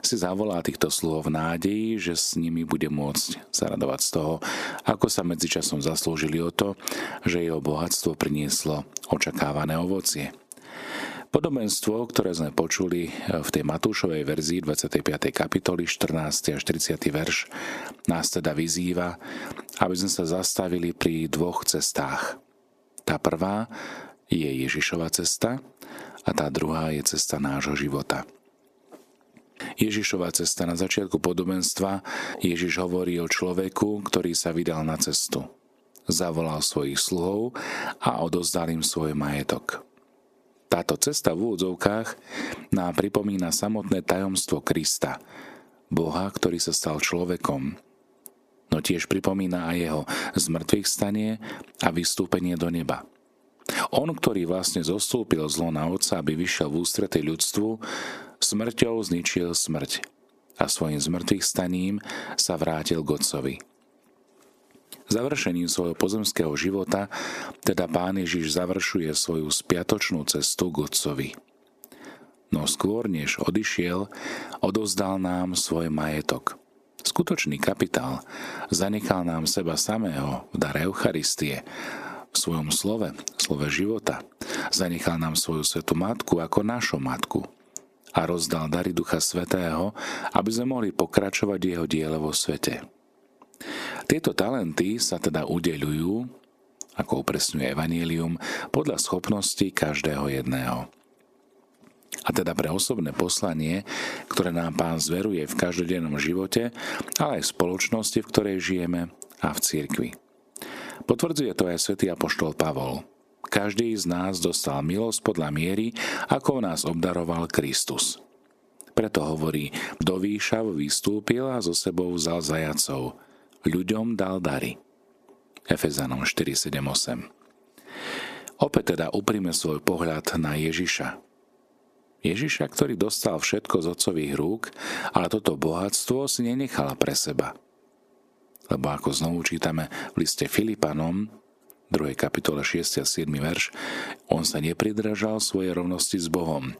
si zavolá týchto sluhov v nádeji, že s nimi bude môcť zaradovať z toho, ako sa medzičasom zaslúžili o to, že jeho bohatstvo prinieslo očakávané ovocie. Podobenstvo, ktoré sme počuli v tej Matúšovej verzii 25. kapitoly, 14. a 40. verš nás teda vyzýva, aby sme sa zastavili pri dvoch cestách. Tá prvá je Ježišova cesta a tá druhá je cesta nášho života. Ježišova cesta na začiatku podobenstva Ježiš hovorí o človeku, ktorý sa vydal na cestu. Zavolal svojich sluhov a odozdal im svoj majetok. Táto cesta v údzovkách nám pripomína samotné tajomstvo Krista, Boha, ktorý sa stal človekom. No tiež pripomína aj jeho zmrtvých stanie a vystúpenie do neba. On, ktorý vlastne zostúpil zlo na Otca, aby vyšiel v ústrety ľudstvu, smrťou zničil smrť a svojim zmrtvých staním sa vrátil k Otcovi. Završením svojho pozemského života teda pán Ježiš završuje svoju spiatočnú cestu k otcovi. No skôr, než odišiel, odozdal nám svoj majetok. Skutočný kapitál zanechal nám seba samého v dare Eucharistie, v svojom slove, slove života. Zanechal nám svoju Svetu matku ako našu matku a rozdal dary Ducha Svetého, aby sme mohli pokračovať jeho diele vo svete. Tieto talenty sa teda udeľujú, ako upresňuje Evangelium, podľa schopnosti každého jedného. A teda pre osobné poslanie, ktoré nám Pán zveruje v každodennom živote, ale aj v spoločnosti, v ktorej žijeme a v cirkvi. Potvrdzuje to aj svätý apoštol Pavol. Každý z nás dostal milosť podľa miery, ako v nás obdaroval Kristus. Preto hovorí: Do výšav vystúpil a so sebou vzal zajacov. Ľuďom dal dary. Efezanom 4.7.8. Opäť teda uprime svoj pohľad na Ježiša. Ježiša, ktorý dostal všetko z otcových rúk, ale toto bohatstvo si nenechala pre seba. Lebo ako znovu čítame v liste Filipanom, 2. kapitole 6. a 7. verš, on sa nepridražal svojej rovnosti s Bohom,